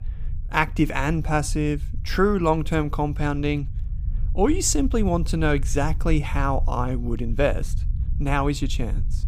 active and passive, true long term compounding, or you simply want to know exactly how I would invest, now is your chance.